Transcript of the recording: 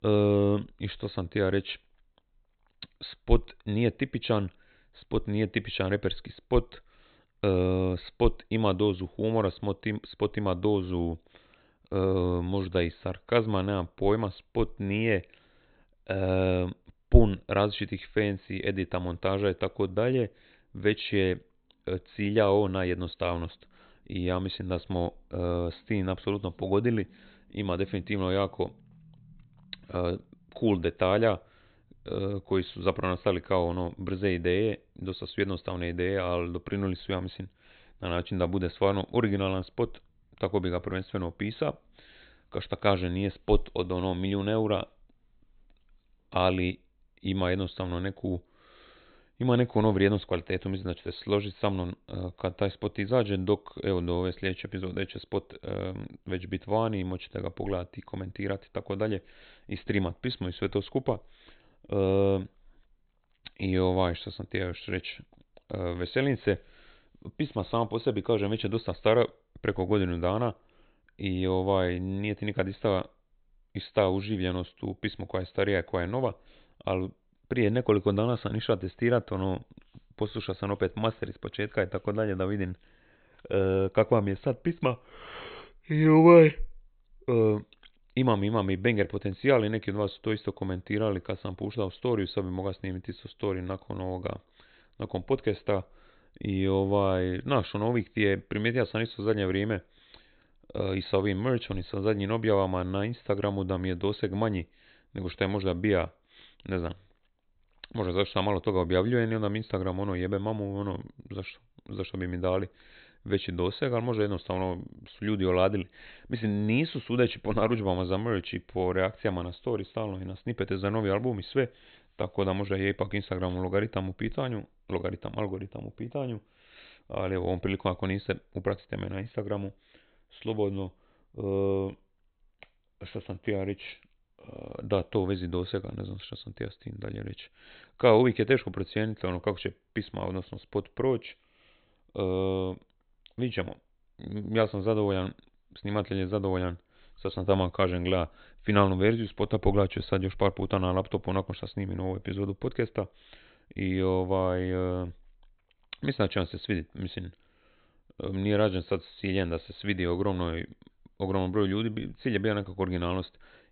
i e, što sam tija reći, spot nije tipičan, spot nije tipičan reperski spot, e, spot ima dozu humora, spot ima dozu, e, možda i sarkazma, nemam pojma, spot nije e, pun različitih fancy, edita, montaža i tako dalje, već je, ciljao na jednostavnost. I ja mislim da smo e, s tim apsolutno pogodili. Ima definitivno jako e, cool detalja e, koji su zapravo nastali kao ono brze ideje. Dosta su jednostavne ideje, ali doprinuli su ja mislim na način da bude stvarno originalan spot. Tako bi ga prvenstveno opisao. Kao što kaže, nije spot od ono milijun eura, ali ima jednostavno neku ima neku ono vrijednost kvalitetu, mislim da ćete se složiti sa mnom kad taj spot izađe, dok evo do ove sljedeće epizode će spot um, već biti vani i moćete ga pogledati i komentirati i tako dalje i streamat pismo i sve to skupa. Uh, I ovaj što sam ja još reći, uh, veselim Pisma sama po sebi, kažem, već je dosta stara, preko godinu dana i ovaj nije ti nikad istava ista uživljenost u pismu koja je starija i koja je nova, ali prije nekoliko dana sam išao testirati, ono, poslušao sam opet master iz početka i tako dalje da vidim uh, kakva mi je sad pisma. I ovaj, uh, imam, imam i banger potencijal i neki od vas su to isto komentirali kad sam puštao storiju, sad bi mogao snimiti isto storiju nakon ovoga, nakon podcasta. I ovaj, naš ono, ovih ti je, primijetio sam isto zadnje vrijeme uh, i sa ovim merchom i sa zadnjim objavama na Instagramu da mi je doseg manji nego što je možda bija, ne znam, Možda zašto malo toga objavljuje, ni onda mi Instagram ono jebe mamu, ono, zašto, zašto, bi mi dali veći doseg, ali možda jednostavno su ljudi oladili. Mislim, nisu sudeći po narudžbama za merch i po reakcijama na story stalno i na snippete za novi album i sve, tako da možda je ipak Instagram u logaritam u pitanju, logaritam algoritam u pitanju, ali u ovom prilikom ako niste, upratite me na Instagramu, slobodno. Uh, što sam ti reći, da to u vezi dosega, ne znam šta sam ti ja s tim dalje reći. Kao uvijek je teško procijeniti ono kako će pisma, odnosno spot proći. E, vidjet ćemo, ja sam zadovoljan, snimatelj je zadovoljan, sad sam tamo kažem gleda finalnu verziju spota, pogledat ću sad još par puta na laptopu nakon što snimim ovu epizodu podcasta. I ovaj, e, mislim da će vam se svidit. mislim, nije rađen sad s ciljem da se svidi ogromnoj ogromno broj ljudi, cilj je bio nekakva originalnost